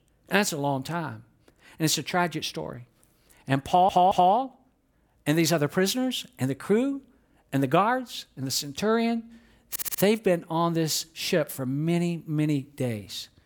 That's a long time. And it's a tragic story. And Paul and these other prisoners and the crew and the guards and the centurion, they've been on this ship for many, many days.